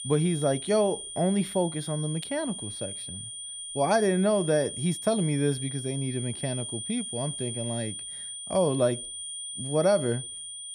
but he's like yo only focus on the mechanical section well i didn't know that he's telling me this because they needed mechanical people i'm thinking like oh like whatever